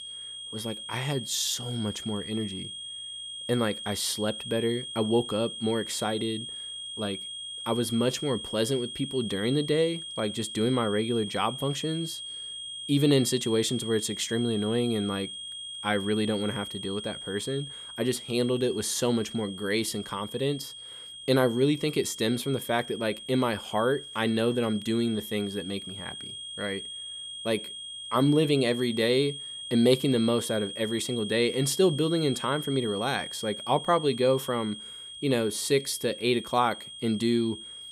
was like I had so much more energy. And like, I slept better. I woke up more excited. Like, I was much more pleasant with people during the day, like, just doing my regular job functions, even in situations where it's extremely annoying. And, like, I really don't want to have to deal with that person. I just handled it with so much more grace and confidence. And I really think it stems from the fact that, like, in my heart, I know that I'm doing the things that make me happy, right? Like, I'm living every day. And making the most out of every single day, and still building in time for me to relax. Like I'll probably go from, you know, six to eight o'clock and do,